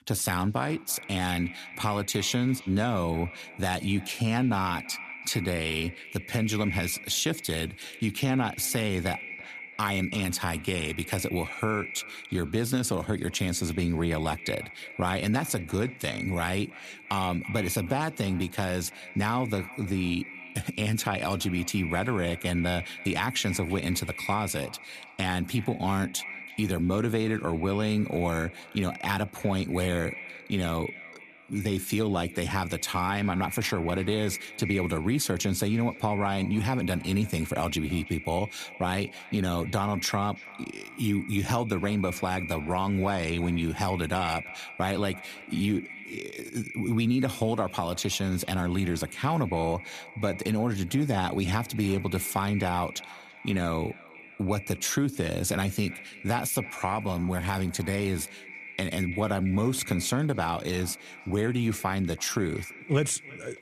to sound bites. And politicians know that you cannot today. The pendulum has shifted. You cannot say that. I am anti gay because it will hurt your business it'll hurt your chances of being reelected right and that's a good thing right um but it's a bad thing because now the the anti lgbt rhetoric and the the actions have went into the closet, and people aren't either motivated or willing or you know at a point where you know they feel like they have the time i 'm not for sure what it is to be able to research and say, "You know what paul ryan you haven 't done anything for LGbt people right you know donald trump you you held the rainbow flag the wrong way when you held it up right like you We need to hold our politicians and our leaders accountable, but in order to do that, we have to be able to find out you know what the truth is, and I think that 's the problem we 're having today is and, and what I'm most concerned about is where do you find the truth? Let's.